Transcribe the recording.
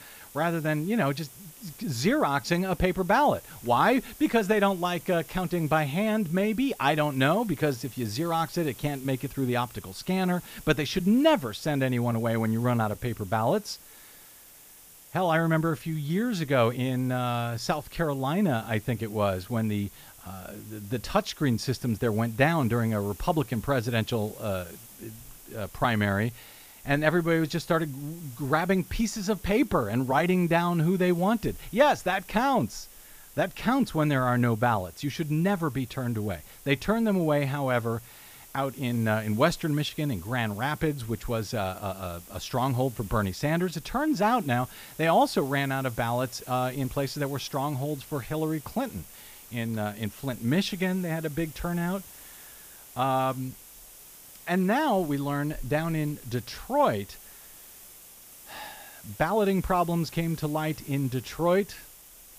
rather than, you know, just. Xeroxing a paper ballot? Why? Because they don't like uh, counting by hand. Maybe I don't know. Because if you xerox it, it can't make it through the optical scanner. But they should never send anyone away when you run out of paper ballots. Hell, I remember a few years ago in uh, South Carolina, I think it was, when the uh, the touchscreen systems there went down during a Republican presidential uh, uh, primary. And everybody was just started g- grabbing pieces of paper and writing down who they wanted. Yes, that counts. That counts when there are no ballots. You should never be turned away. They turned them away, however, out in uh, in Western Michigan in Grand Rapids, which was uh, a, a stronghold for Bernie Sanders. It turns out now they also ran out of ballots uh, in places that were strongholds for Hillary Clinton in uh, in Flint, Michigan. They had a big turnout. Um, and now we learn down in Detroit, balloting problems came to light in Detroit